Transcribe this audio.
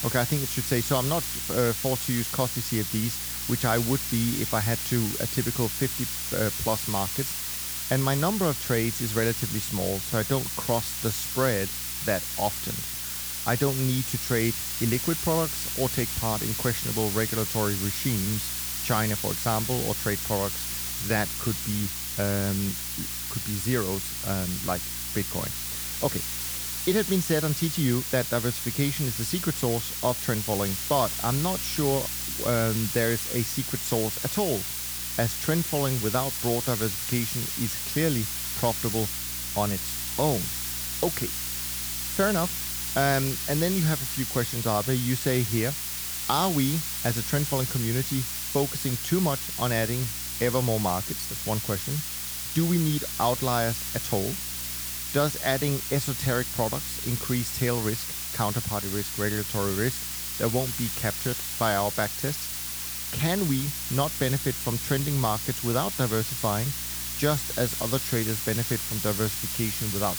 Okay, I think it should say so. I'm not uh, forced to use costly CFDs, which I would be if I had to a typical 50 uh, plus markets. And my number of trades is relatively small, so I don't cross the spread that often. I don't need to trade illiquid products or take part in questionable regulatory regimes, China for example, or trade products that could be um, could be zeros um, like Bitcoin. Okay, it had been said on TTU that diversification is the secret source of trend following, but I'm not sure um, there is a secret source at all, as trend following without broad diversification is clearly profitable on its own. Okay, fair enough. Um, and then you have a few questions, Arbe. You say here, are we as a trend following community focusing too much on adding? Ever more markets. That's one question. Do we need outliers at all? Does adding esoteric products increase tail risk, counterparty risk, regulatory risk that won't be captured by our backtest? Can we not benefit from trending markets without diversifying, just as other traders benefit from diversification without